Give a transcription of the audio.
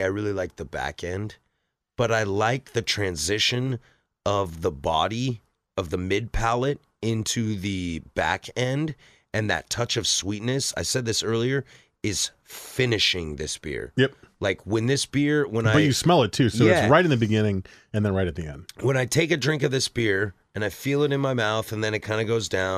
I really like the back end, but I like the transition of the body of the mid palate into the back end and that touch of sweetness, I said this earlier, is finishing this beer. Yep. Like when this beer when but I But you smell it too, so yeah. it's right in the beginning and then right at the end. When I take a drink of this beer and I feel it in my mouth and then it kind of goes